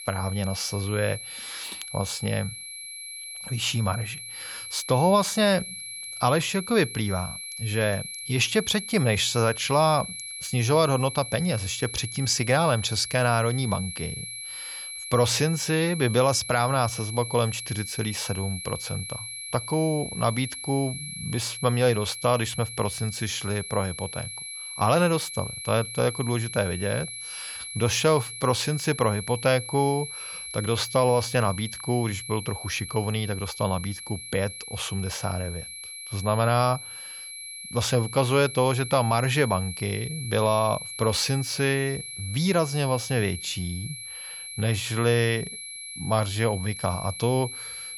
nasazuje vlastně vyšší marži. Z toho vlastně všechno vyplývá, že. Ještě předtím, než se začala snižovat hodnota peněz, ještě před tím signálem České národní banky, v prosinci by byla správná sazba kolem 4,7 Takovou nabídku bychom měli dostat, když jsme v prosinci šli pro hypotéku. Ale nedostali, to je, to je jako důležité vidět. Kdo šel v prosinci pro hypotéku, tak dostal vlastně nabídku, když byl trochu šikovný, tak dostal nabídku 5,89 To znamená, vlastně ukazuje to, že ta marže banky byla v prosinci výrazně vlastně větší, než marže obvyklá. A to,